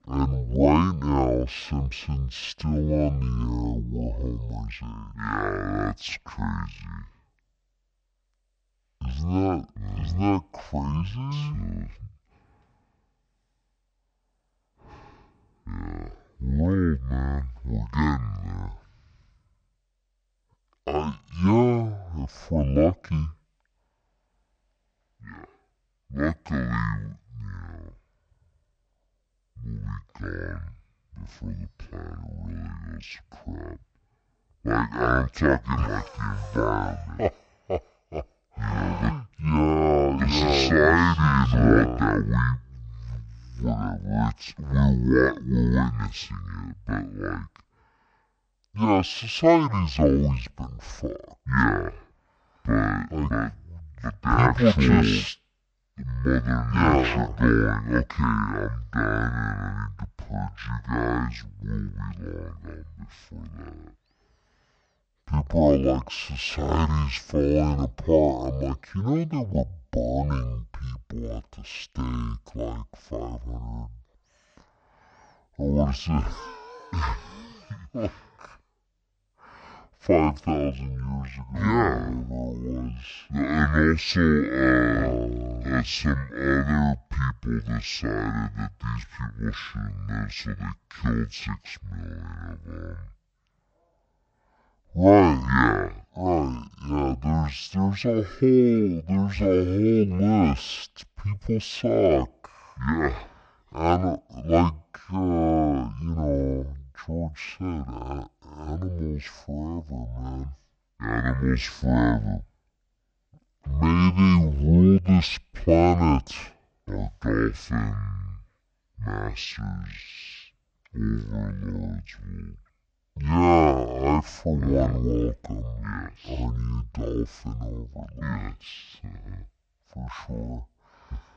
And right now, Simpsons still on the air. We're Homer's age. Yeah, that's crazy. Isn't that uh, isn't that crazy? A, yeah. We're old, man. We're getting there. I yeah, if we're lucky. Luckily, you know, we'll be gone before the planet really goes to crap. Like, and I'm talking like the environment, you know, the, yeah, the yeah, society and a... what that we, whatever. It's we're we're witnessing it, but like, yeah, society's always been fucked. Yeah, but like, but but the actual just, mother nature yeah. going. Okay, I'm done, and I need to purge you guys. We'll be long gone before that. People are like, society's falling apart. I'm like, you know, they were burning people at the stake, like 500, or what is it? like, Five thousand years ago, yeah. or whatever it was, and also uh, um, uh, some other people decided that these people shouldn't live, so they killed six million of them. Right. Yeah. Right. Yeah. There's there's a whole there's a whole list. People suck. Yeah. And like uh, you know George said, a- animals forever, man. Animals forever. May they rule this planet. Our dolphin masters, overlords will. Yeah, I for uh-huh. one welcome yes. our new dolphin overlords. Yes, uh-huh. for sure.